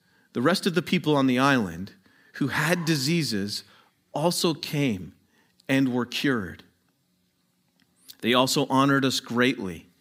the rest of the people on the island who had diseases also came and were cured. They also honored us greatly.